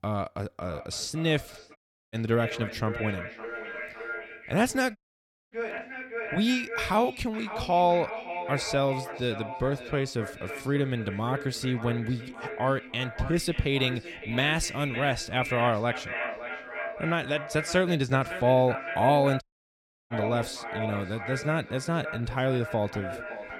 a, a, a sniff. right, in the direction of Trump winning, and that's not good. We, how can we call ourselves the the birthplace of, of freedom and democracy when we are anticipating mass unrest after our election? I'm not. That that certainly does not fall all entirely upon the left. You know that that's not that's not entirely the fault of